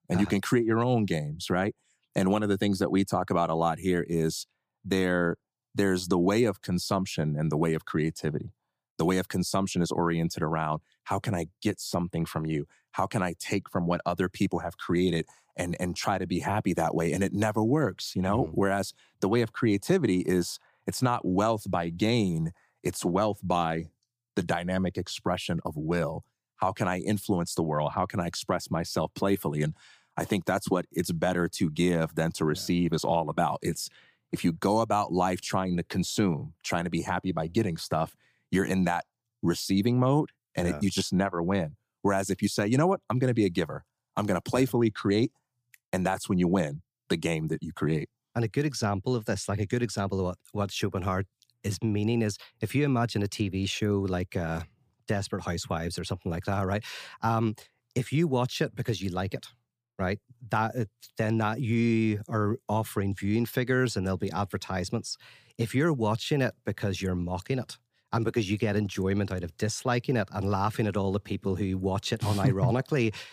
uh-huh. you can create your own games right And one of the things that we talk about a lot here is there there's the way of consumption and the way of creativity. The way of consumption is oriented around how can I get something from you? How can I take from what other people have created and, and try to be happy that way? And it never works, you know? Mm-hmm. Whereas the way of creativity is it's not wealth by gain, it's wealth by the dynamic expression of will. How can I influence the world? How can I express myself playfully? And I think that's what it's better to give than to receive, yeah. is all about. It's if you go about life trying to consume, trying to be happy by getting stuff, you're in that receiving mode and yeah. it, you just never win. Whereas if you say, you know what, I'm going to be a giver, I'm going to playfully create, and that's when you win the game that you create. And a good example of this, like a good example of what, what Schopenhauer is meaning, is if you imagine a TV show like uh, Desperate Housewives or something like that, right? Um, if you watch it because you like it, Right, that then that you are offering viewing figures, and there'll be advertisements. If you're watching it because you're mocking it, and because you get enjoyment out of disliking it and laughing at all the people who watch it unironically,